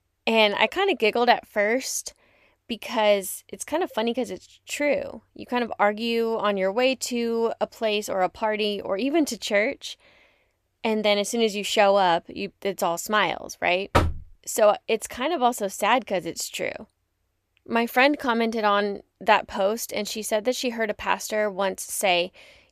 And I kind of giggled at first because it's kind of funny because it's true. You kind of argue on your way to a place or a party or even to church. And then, as soon as you show up, you, it's all smiles, right? So, it's kind of also sad because it's true. My friend commented on that post and she said that she heard a pastor once say,